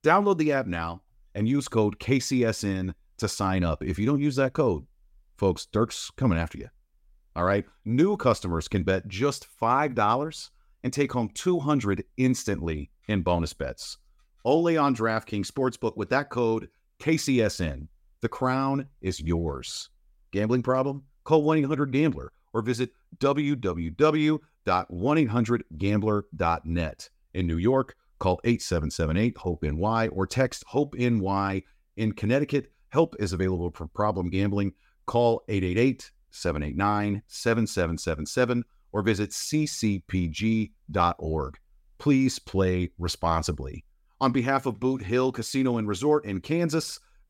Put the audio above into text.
Download the app now and use code KCSN to sign up. If you don't use that code, folks, Dirk's coming after you. All right? New customers can bet just $5 and take home 200 instantly in bonus bets. Only on DraftKings Sportsbook with that code KCSN, the crown is yours. Gambling problem? Call 1-800-GAMBLER or visit www. In New York, call 877-8-HOPE-NY or text HOPE-NY. In Connecticut, help is available for problem gambling. Call 888-789-7777 or visit ccpg.org. Please play responsibly. On behalf of Boot Hill Casino and Resort in Kansas,